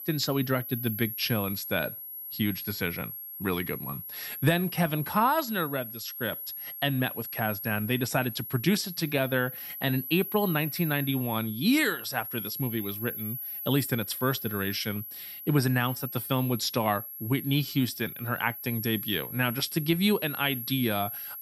so he directed The Big Chill instead. Huge decision. Really good one. Then Kevin Cosner read the script and met with Kazdan. They decided to produce it together. And in April 1991, years after this movie was written, at least in its first iteration, it was announced that the film would star Whitney Houston in her acting debut. Now, just to give you an idea